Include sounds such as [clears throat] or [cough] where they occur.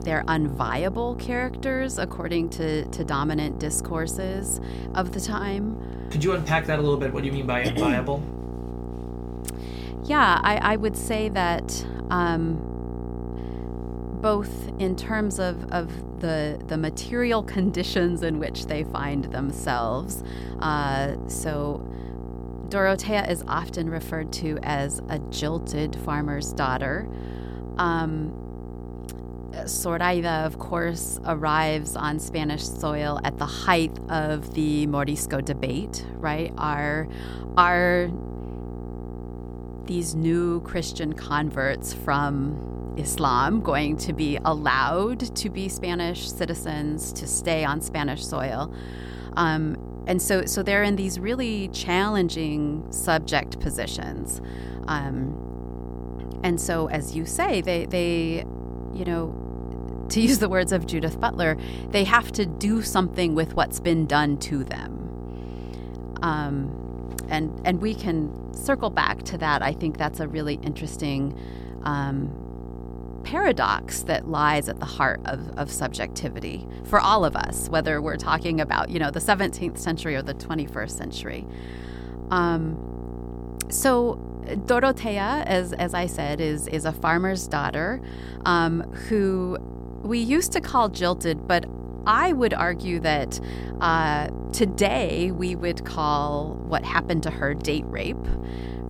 they're unviable characters according to, to dominant discourses of the time. Could you unpack that a little bit? What do you mean by [clears throat] unviable? Yeah, I, I would say that um, both in terms of, of the, the material conditions in which they find themselves. Uh, so Dorothea is often referred to as a jilted farmer's daughter. Um Soraida, of course, arrives on Spanish soil at the height of the Morisco debate, right? Are, are these new Christian converts from Islam going to be allowed to be Spanish citizens, to stay on Spanish soil? Um, and so so they're in these really challenging subject positions. Um and so, as you say, they they you know, to use the words of Judith Butler, they have to do something with what's been done to them um, and and we can circle back to that I think that's a really interesting um, paradox that lies at the heart of of subjectivity for all of us, whether we're talking about you know the seventeenth century or the 21st century um, so. Dorothea, as as I said, is is a farmer's daughter, um, who we used to call jilted, but I would argue that uh, today we would call what happened to her date rape,